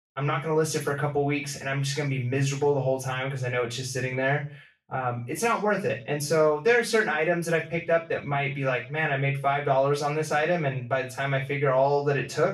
I'm not going to list it for a couple of weeks and I'm just going to be miserable the whole time because I know it's just sitting there. Um, it's not worth it and so there are certain items that i've picked up that might be like man i made $5 on this item and by the time i figure all that it